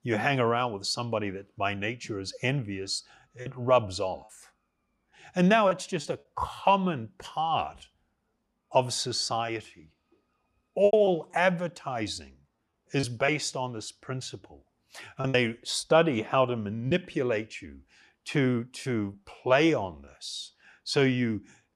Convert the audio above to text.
You hang around with somebody that by nature is envious, it rubs off. And now it's just a common part of society. All advertising is based on this principle. And they study how to manipulate you to, to play on this. So you